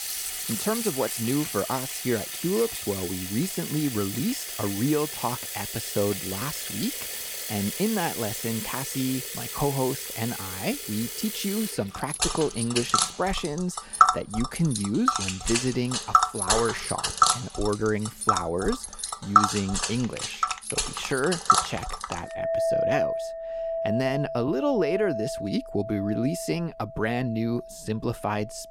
In terms of what's new for us here at Culips, well we recently released a real talk episode last week, and in that lesson Cassie, my co-host and I, we teach you some practical English expressions that you can use when visiting a flower shop and ordering flowers using English. So be sure to check that episode out. And then a little later this week, we'll be releasing a brand new simplified